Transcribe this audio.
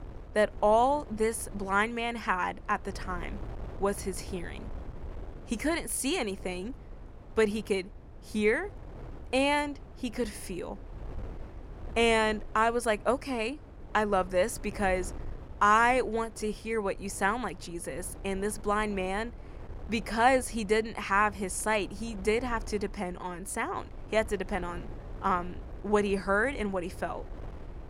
that all this blind man had at the time was his hearing. He couldn't see anything, but he could hear and he could feel. And I was like, okay, I love this because. I want to hear what you sound like, Jesus. And this blind man, because he didn't have his sight, he did have to depend on sound. He had to depend on um, what he heard and what he felt.